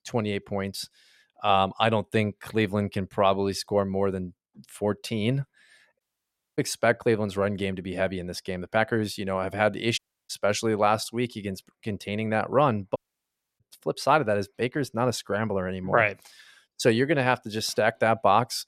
twenty-eight points. Um, I don't think Cleveland can probably score more than fourteen, expect Cleveland's run game to be heavy in this game. The Packers, you know, have had issues, especially last week against containing that run. But flip side of that is Baker's not a scrambler anymore, right? So you're going to have to just stack that box,